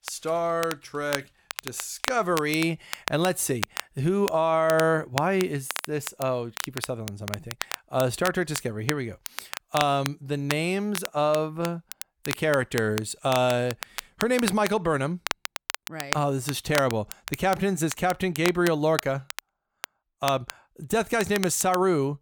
Star Trek Discovery. And let's see, who are. Why is this? Oh, Keeper Sutherland's on my thing. Uh, Star Trek Discovery. Here we go. Um The names of the characters. Uh Her name is Michael Burnham. Right. Oh, this is terrible. The captain's is Captain Gabriel Lorca. Um, Death Guy's name is Saru.